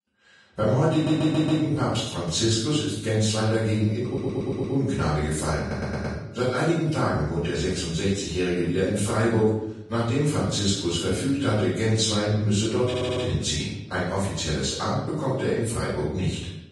Beim heutigen Papst Franziskus ist Genswein dagegen in Ungnade gefallen. Seit einigen Tagen wohnt der 66-Jährige wieder in Freiburg, nachdem Franziskus verfügt hatte, Genswein müsse dorthin ziehen. Ein offizielles Amt bekommt er in Freiburg nicht.